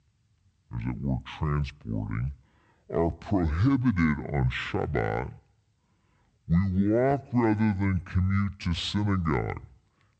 that word transporting—are prohibited on Shabbat, we walk rather than commute to synagogue.